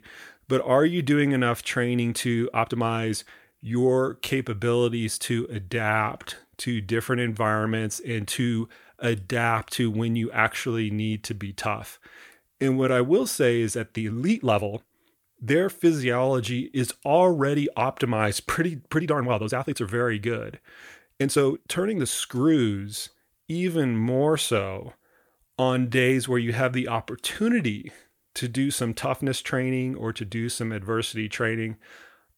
but are you doing enough training to optimize? Your capabilities to adapt to different environments and to adapt to when you actually need to be tough, and what I will say is at the elite level, their physiology is already optimized pretty pretty darn well. those athletes are very good, and so turning the screws even more so on days where you have the opportunity to do some toughness training or to do some adversity training